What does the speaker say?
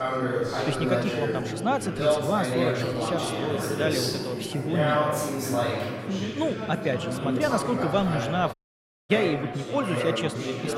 То есть никаких вам там 16, 32, 40, 60, 100 и так далее, вот этого всего нету. Ну, опять же, смотря, насколько вам нужна фронталка. Я ей вот не пользуюсь, я, честно,